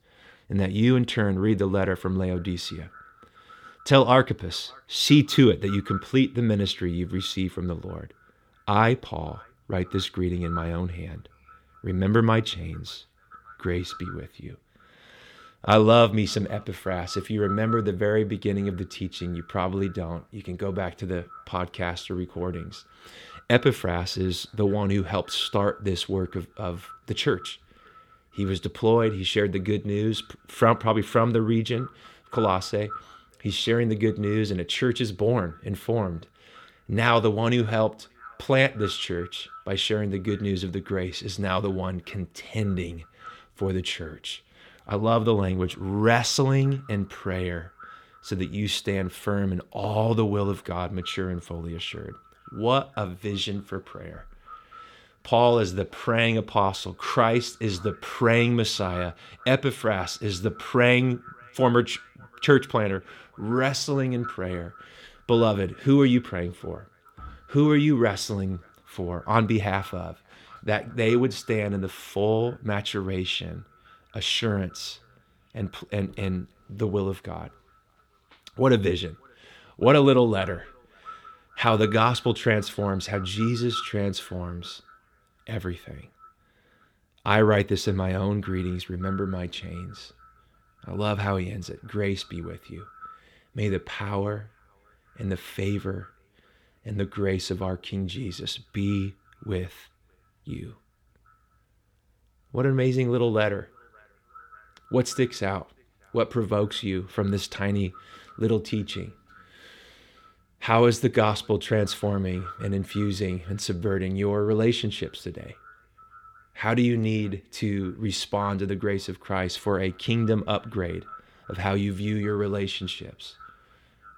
and that you, in turn, read the letter from Laodicea. Tell Archippus, see to it that you complete the ministry you've received from the Lord. I, Paul, Write this greeting in my own hand. Remember my chains. Grace be with you. I love me some Epiphras. If you remember the very beginning of the teaching, you probably don't. You can go back to the podcast or recordings. Epiphras is the one who helped start this work of of the church. He was deployed. He shared the good news from probably from the region of Colossae. He's sharing the good news, and a church is born and formed. Now the one who helped. Plant this church by sharing the good news of the grace is now the one contending for the church. I love the language wrestling in prayer so that you stand firm in all the will of God, mature and fully assured. What a vision for prayer. Paul is the praying apostle, Christ is the praying Messiah, Epiphras is the praying former ch- church planter, wrestling in prayer. Beloved, who are you praying for? Who are you wrestling for on behalf of that they would stand in the full maturation, assurance, and, and, and the will of God? What a vision. What a little letter. How the gospel transforms, how Jesus transforms everything. I write this in my own greetings. Remember my chains. I love how he ends it. Grace be with you. May the power and the favor. And the grace of our King Jesus be with you. What an amazing little letter. What sticks out? What provokes you from this tiny little teaching? How is the gospel transforming and infusing and subverting your relationships today? How do you need to respond to the grace of Christ for a kingdom upgrade of how you view your relationships,